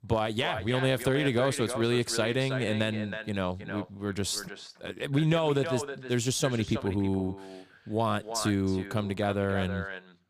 but yeah, we only have thirty to go, so it's really exciting. And then you know we we're just. We know that this, There's just so many people who want to come together and